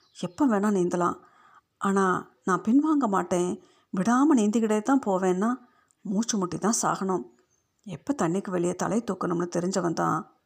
எப்போ வேணால் நீந்தலாம் ஆனால் நான் பின்வாங்க மாட்டேன் விடாமல் நீந்திக்கிட்டே தான் போவேன்னா மூச்சு முட்டி தான் சாகணும் எப்போ தண்ணிக்கு வெளியே தலை தூக்கணும்னு தெரிஞ்சவன்